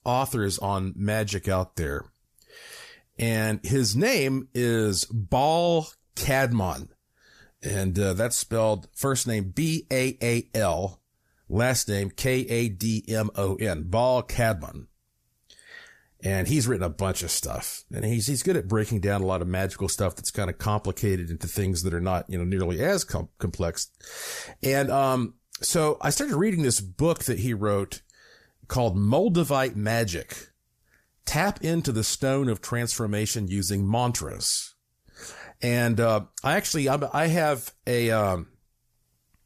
authors on magic out there. And his name is Ball Cadmon, And uh, that's spelled first name B A A L Last name, K-A-D-M-O-N, Ball Cadmon. And he's written a bunch of stuff. And he's, he's good at breaking down a lot of magical stuff that's kind of complicated into things that are not, you know, nearly as complex. And, um, so I started reading this book that he wrote called Moldavite Magic. Tap into the stone of transformation using mantras. And, uh, I actually, I have a, um,